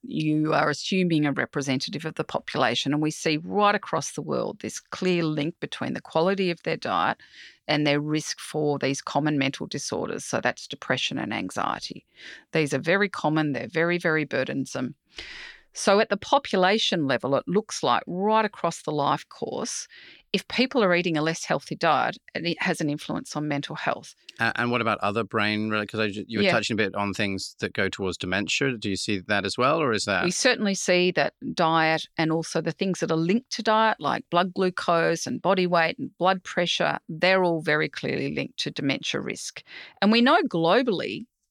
you are assuming are representative of the population. And we see right across the world this clear link between the quality of their diet and their risk for these common mental disorders. So, that's depression and anxiety. These are very common, they're very, very burdensome so at the population level it looks like right across the life course if people are eating a less healthy diet it has an influence on mental health and what about other brain because you were yeah. touching a bit on things that go towards dementia do you see that as well or is that we certainly see that diet and also the things that are linked to diet like blood glucose and body weight and blood pressure they're all very clearly linked to dementia risk and we know globally